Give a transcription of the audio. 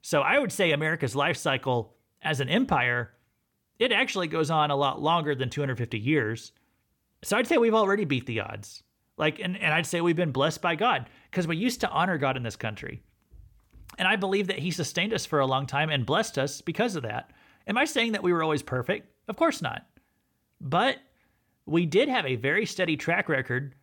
so i would say america's life cycle as an empire, it actually goes on a lot longer than 250 years. So I'd say we've already beat the odds. Like, and, and I'd say we've been blessed by God, because we used to honor God in this country. And I believe that He sustained us for a long time and blessed us because of that. Am I saying that we were always perfect? Of course not. But we did have a very steady track record